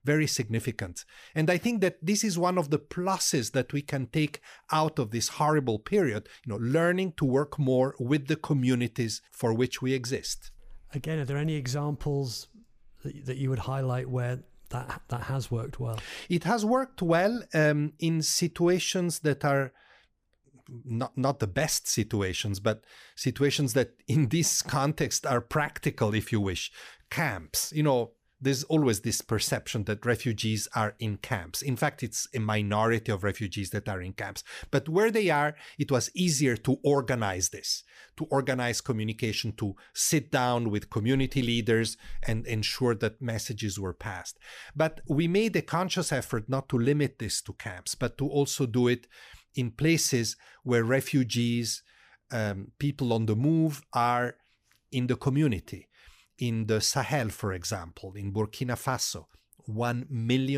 very significant, and I think that this is one of the pluses that we can take out of this horrible period. You know, learning to work more with the communities for which we exist. Again, are there any examples that you would highlight where that that has worked well? It has worked well um, in situations that are. Not, not the best situations, but situations that in this context are practical, if you wish. Camps, you know, there's always this perception that refugees are in camps. In fact, it's a minority of refugees that are in camps. But where they are, it was easier to organize this, to organize communication, to sit down with community leaders and ensure that messages were passed. But we made a conscious effort not to limit this to camps, but to also do it. In places where refugees, um, people on the move, are in the community, in the Sahel, for example, in Burkina Faso. One